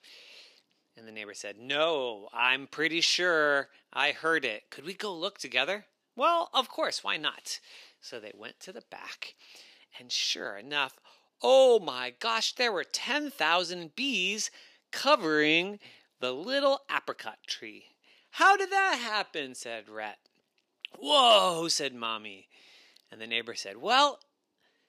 And the neighbor said, No, I'm pretty sure I heard it. Could we go look together? Well, of course, why not? So they went to the back, and sure enough, oh my gosh, there were 10,000 bees covering the little apricot tree. How did that happen, said Rhett. Whoa, said Mommy. And the neighbor said, well,